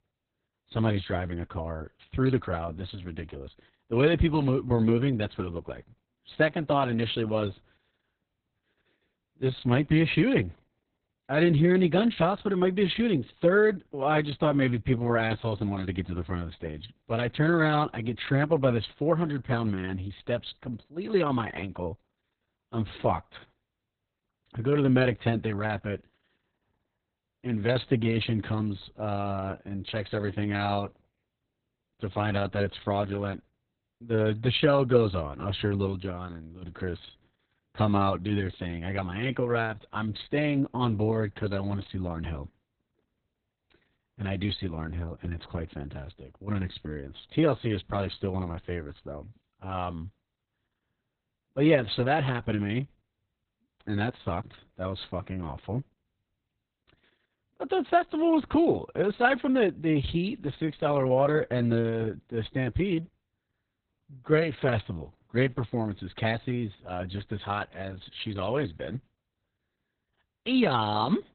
Somebody's driving a car through the crowd. This is ridiculous. The way that people mo- were moving, that's what it looked like. Second thought initially was this might be a shooting. I didn't hear any gunshots, but it might be a shooting. Third, well, I just thought maybe people were assholes and wanted to get to the front of the stage. But I turn around, I get trampled by this 400 pound man. He steps completely on my ankle i'm fucked i go to the medic tent they wrap it investigation comes uh, and checks everything out to find out that it's fraudulent the the show goes on usher little john and ludacris come out do their thing i got my ankle wrapped i'm staying on board because i want to see lauren hill and i do see lauren hill and it's quite fantastic what an experience tlc is probably still one of my favorites though um but yeah, so that happened to me, and that sucked. That was fucking awful. But the festival was cool, aside from the the heat, the six dollar water, and the the stampede. Great festival, great performances. Cassie's uh, just as hot as she's always been. Yum,